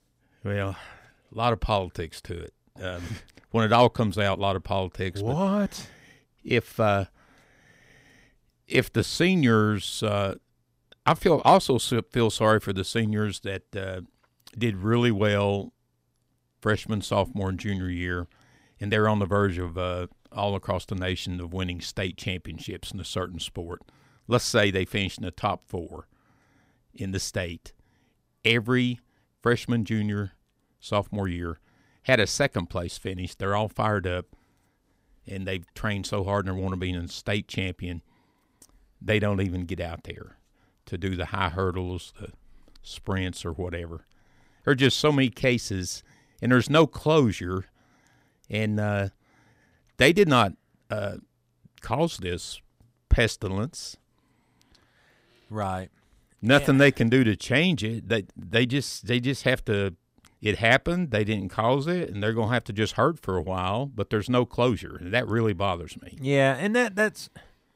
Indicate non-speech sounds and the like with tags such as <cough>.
well a lot of politics to it um, <laughs> when it all comes out a lot of politics what but if uh if the seniors uh I feel also feel sorry for the seniors that uh did really well freshman sophomore and junior year and they're on the verge of uh all across the nation of winning state championships in a certain sport. Let's say they finished in the top four in the state. Every freshman, junior, sophomore year had a second place finish. They're all fired up and they've trained so hard and they want to be a state champion. They don't even get out there to do the high hurdles, the sprints, or whatever. There are just so many cases and there's no closure. And, uh, they did not uh, cause this pestilence, right? Nothing yeah. they can do to change it. They they just they just have to. It happened. They didn't cause it, and they're gonna have to just hurt for a while. But there's no closure, and that really bothers me. Yeah, and that that's